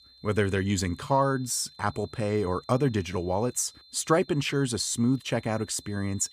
Whether they're using cards, Apple Pay, or other digital wallets, Stripe ensures a smooth checkout experience